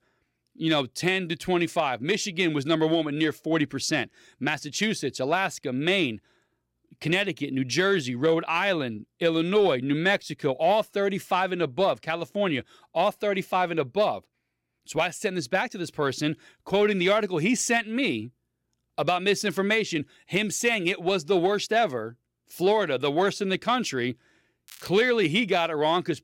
you know, 10 to 25. Michigan was number one with near 40%. Massachusetts, Alaska, Maine, Connecticut, New Jersey, Rhode Island, Illinois, New Mexico, all 35 and above. California, all 35 and above. So I sent this back to this person, quoting the article he sent me about misinformation, him saying it was the worst ever. Florida, the worst in the country. Clearly, he got it wrong because,